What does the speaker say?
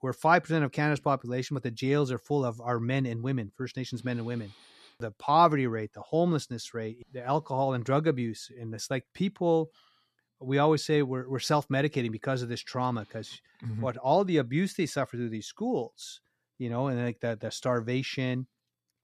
5% of Canada's population, but the jails are full of our men and women, First Nations men and women. The poverty rate, the homelessness rate, the alcohol and drug abuse. And it's like people, we always say we're, we're self medicating because of this trauma. Because mm-hmm. what all the abuse they suffer through these schools, you know, and like the, the starvation,